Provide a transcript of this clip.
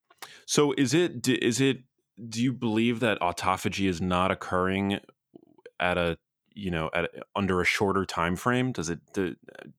so, is it is it do you believe that autophagy is not occurring at a you know at under a shorter time frame does it